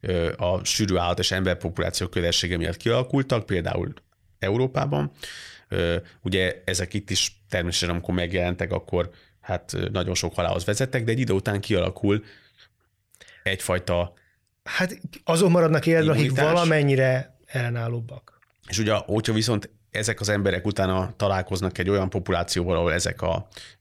a sűrű állat és emberpopuláció közelsége miatt kialakultak, például Európában. Ugye ezek itt is természetesen, amikor megjelentek, akkor hát nagyon sok halához vezettek, de egy idő után kialakul egyfajta... Hát azok maradnak életben, akik valamennyire ellenállóbbak. És ugye, hogyha viszont ezek az emberek utána találkoznak egy olyan populációval, ahol ezek a